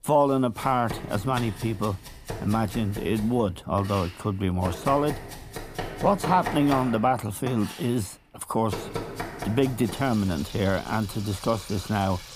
Fallen apart as many people imagined it would, although it could be more solid. What's happening on the battlefield is, of course, the big determinant here. And to discuss this now,